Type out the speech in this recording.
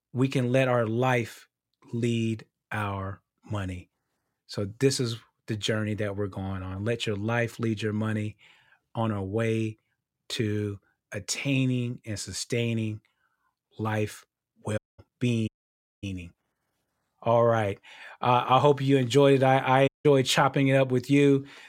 we can let our life Lead our money. So, this is the journey that we're going on. Let your life lead your money on our way to attaining and sustaining life, well being, meaning. All right. Uh, I hope you enjoyed it. I, I enjoyed chopping it up with you.